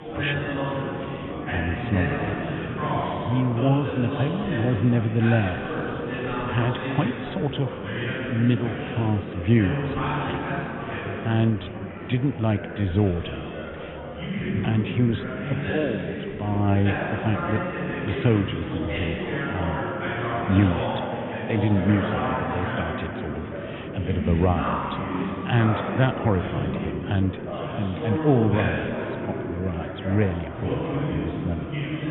pushiness and snobbery he was napoleon was nevertheless had quite sort of middle class views on things and didn't like disorder and he was appalled by the fact that the soldiers in his um, unit they didn't mutiny but they started sort of a bit of a riot and that horrified him and and and all riots popular riots really appalled him he was um,